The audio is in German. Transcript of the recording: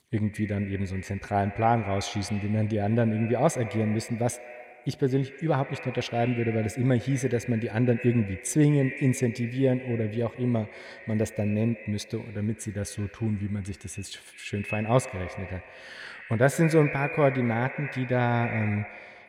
irgendwie dann eben so einen zentralen Plan rausschießen, den dann die anderen irgendwie ausagieren müssen, was. Ich persönlich überhaupt nicht unterschreiben würde, weil es immer hieße, dass man die anderen irgendwie zwingen, incentivieren oder wie auch immer man das dann nennt müsste, damit sie das so tun, wie man sich das jetzt schön fein ausgerechnet hat. Und das sind so ein paar Koordinaten, die da, ähm,